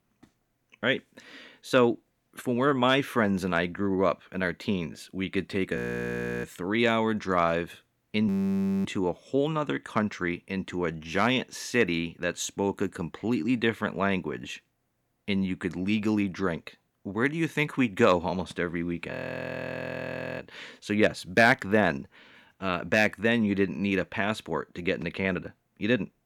right? So, from where my friends and I grew up in our teens, we could take a three hour drive into a whole nother country into a giant city that spoke a completely different language and you could legally drink where do you think we'd go almost every weekend so yes back then uh, back then you didn't need a passport to get into canada you didn't